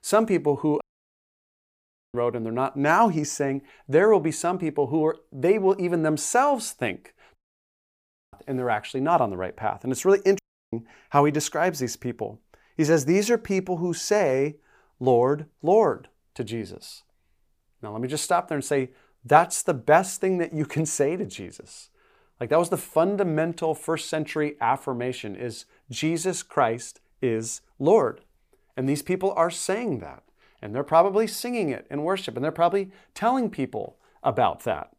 some people who the road and they're not. Now he's saying there will be some people who are, they will even themselves think path and they're actually not on the right path. And it's really interesting how he describes these people. He says, These are people who say, Lord, Lord, to Jesus. Now let me just stop there and say that's the best thing that you can say to Jesus. Like that was the fundamental first century affirmation is Jesus Christ is Lord. And these people are saying that. And they're probably singing it in worship and they're probably telling people about that,